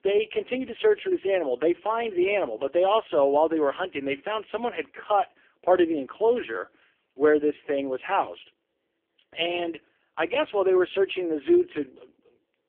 they continued to search for this animal. They find the animal, but they also, while they were hunting, they found someone had cut part of the enclosure where this thing was housed. And I guess while they were searching the zoo to